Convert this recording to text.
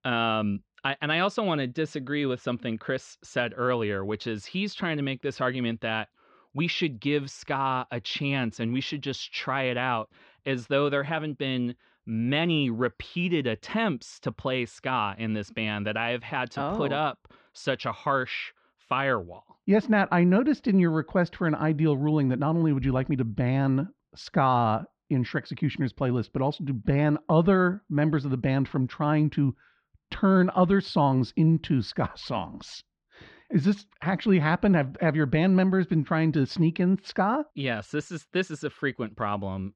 I and I also want to disagree with something Chris said earlier, which is he's trying to make this argument that we should give ska a chance and we should just try it out as though there haven't been many repeated attempts to play ska in this band that I've had to oh. put up such a harsh Firewall. Yes, Nat. I noticed in your request for an ideal ruling that not only would you like me to ban ska in Shrek Executioner's playlist, but also to ban other members of the band from trying to turn other songs into ska songs. Has this actually happened? Have, have your band members been trying to sneak in ska? Yes, this is this is a frequent problem.